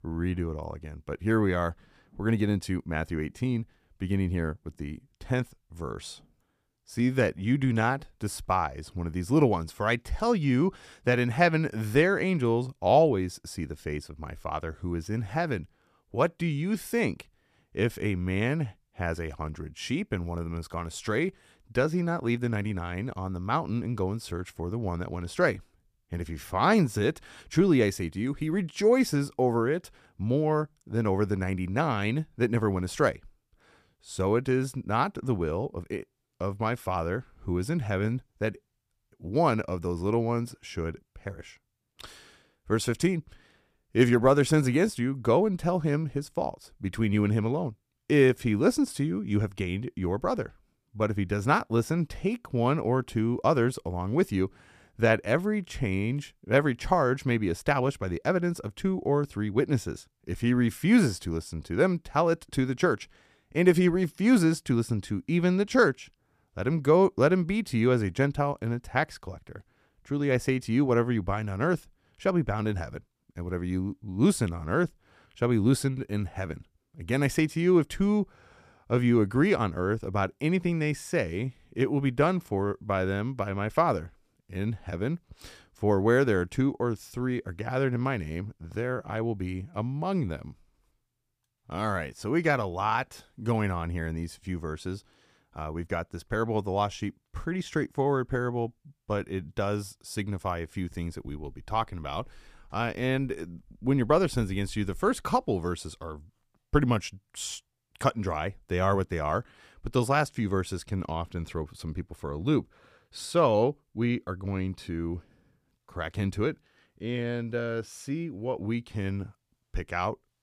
redo it all again. But here we are. We're going to get into Matthew 18, beginning here with the 10th verse. See that you do not despise one of these little ones. For I tell you that in heaven their angels always see the face of my Father who is in heaven. What do you think? If a man has a hundred sheep and one of them has gone astray, does he not leave the ninety nine on the mountain and go and search for the one that went astray? And if he finds it, truly I say to you, he rejoices over it more than over the ninety nine that never went astray. So it is not the will of. It of my father who is in heaven that one of those little ones should perish. verse fifteen if your brother sins against you go and tell him his faults between you and him alone if he listens to you you have gained your brother but if he does not listen take one or two others along with you that every change every charge may be established by the evidence of two or three witnesses if he refuses to listen to them tell it to the church and if he refuses to listen to even the church. Let him go let him be to you as a Gentile and a tax collector. Truly I say to you, whatever you bind on earth shall be bound in heaven, and whatever you loosen on earth shall be loosened in heaven. Again I say to you, if two of you agree on earth about anything they say, it will be done for by them by my Father in heaven. For where there are two or three are gathered in my name, there I will be among them. All right, so we got a lot going on here in these few verses. Uh, we've got this parable of the lost sheep, pretty straightforward parable, but it does signify a few things that we will be talking about. Uh, and when your brother sins against you, the first couple verses are pretty much cut and dry. They are what they are. But those last few verses can often throw some people for a loop. So we are going to crack into it and uh, see what we can pick out